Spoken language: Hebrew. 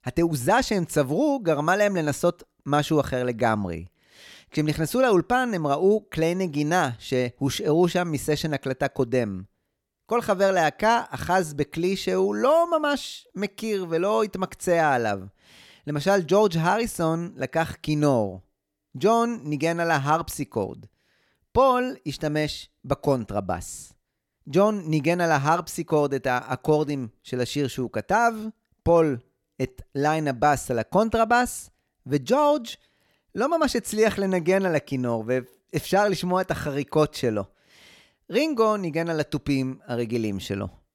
התעוזה שהם צברו גרמה להם לנסות משהו אחר לגמרי. כשהם נכנסו לאולפן הם ראו כלי נגינה שהושארו שם מסשן הקלטה קודם. כל חבר להקה אחז בכלי שהוא לא ממש מכיר ולא התמקצע עליו. למשל, ג'ורג' הריסון לקח כינור. ג'ון ניגן על ההרפסיקורד. פול השתמש בקונטרבס. ג'ון ניגן על ההרפסיקורד את האקורדים של השיר שהוא כתב, פול... את ליין הבאס על הקונטרבאס, וג'ורג' לא ממש הצליח לנגן על הכינור, ואפשר לשמוע את החריקות שלו. רינגו ניגן על התופים הרגילים שלו.